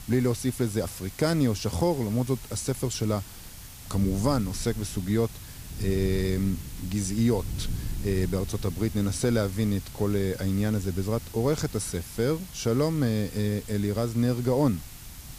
בלי להוסיף לזה אפריקני או שחור, למרות זאת הספר שלה כמובן עוסק בסוגיות אה, גזעיות אה, בארצות הברית. ננסה להבין את כל אה, העניין הזה בעזרת עורכת הספר, שלום אה, אה, אלירז נר גאון.